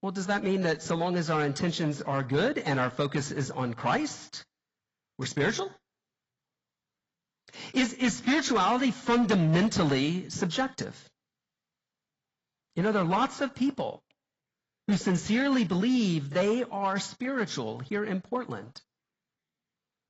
Well, does that mean that so long as our intentions are good and our focus is on Christ, we're spiritual? Is, is spirituality fundamentally subjective? You know, there are lots of people who sincerely believe they are spiritual here in Portland.